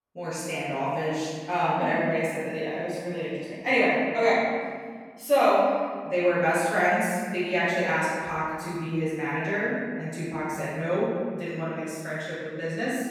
more standoffish. Um, but mm-hmm. everybody said that, yeah, it was really interesting. Anyway, okay. So they were best friends. Biggie actually asked Pac to be his manager, and Tupac said no, didn't want to mix friendship with business.